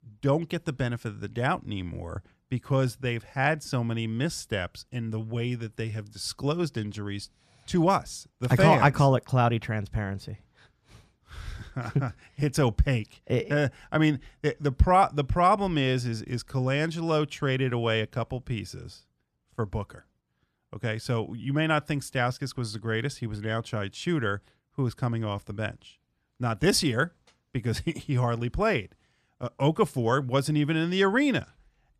don't get the benefit of the doubt anymore because they've had so many missteps in the way that they have disclosed injuries. To us, the I fans. Call, I call it cloudy transparency. it's opaque. It, uh, I mean, it, the, pro, the problem is, is, is Colangelo traded away a couple pieces for Booker. Okay, so you may not think Stauskas was the greatest. He was an outside shooter who was coming off the bench. Not this year, because he, he hardly played. Uh, Okafor wasn't even in the arena